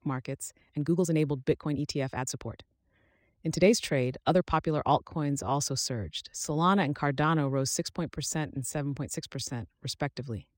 markets, and Google's enabled Bitcoin ETF ad support. In today's trade, other popular altcoins also surged. Solana and Cardano rose 6.0% and 7.6% respectively.